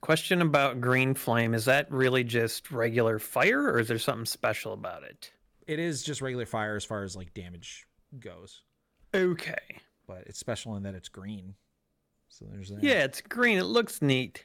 question about green flame is that really just regular fire or is there something special about it it is just regular fire as far as like damage goes okay but it's special in that it's green so there's that. Yeah, it's green. It looks neat.